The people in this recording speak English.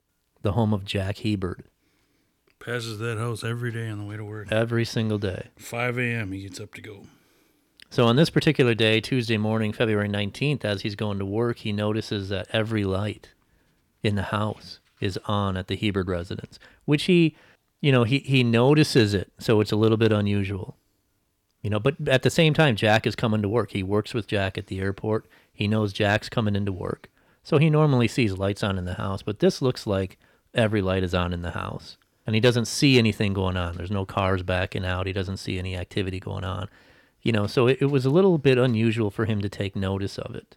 the home of Jack Hebert. Passes that house every day on the way to work. Every single day. 5 a.m., he gets up to go. So, on this particular day, Tuesday morning, February 19th, as he's going to work, he notices that every light in the house is on at the Hebert residence, which he, you know, he, he notices it. So, it's a little bit unusual. You know, but at the same time Jack is coming to work. He works with Jack at the airport. He knows Jack's coming into work. So he normally sees lights on in the house. But this looks like every light is on in the house. And he doesn't see anything going on. There's no cars backing out. He doesn't see any activity going on. You know, so it, it was a little bit unusual for him to take notice of it.